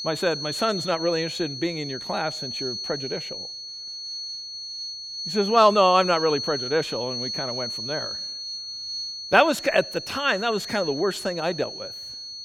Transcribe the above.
I said, My son's not really interested in being in your class since you're prejudicial. He says, Well, no, I'm not really prejudicial. And we kind of went from there. That was, at the time, that was kind of the worst thing I dealt with.